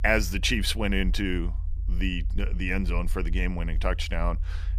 as the Chiefs went into the the end zone for the game winning touchdown.